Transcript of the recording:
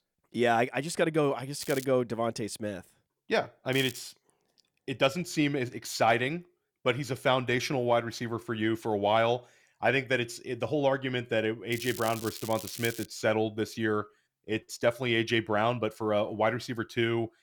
Yeah, I, I just got to go. I just got to go, Devonta Smith. Yeah, I mean it's it doesn't seem as exciting, but he's a foundational wide receiver for you for a while. I think that it's it, the whole argument that AJ Brown versus Devonta Smith it's settled this year. It's definitely AJ Brown, but for a wide receiver too,